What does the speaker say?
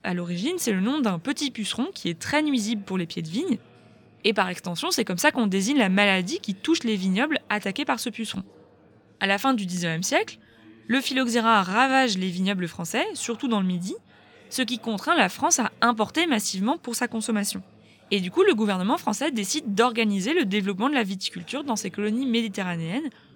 à l'origine, c'est le nom d'un petit puceron qui est très nuisible pour les pieds de vigne et par extension, c'est comme ça qu'on désigne la maladie qui touche les vignobles attaqués par ce puceron. À la fin du 19e siècle, le phylloxéra ravage les vignobles français, surtout dans le midi, ce qui contraint la France à importer massivement pour sa consommation. Et du coup, le gouvernement français décide d'organiser le développement de la viticulture dans ses colonies méditerranéennes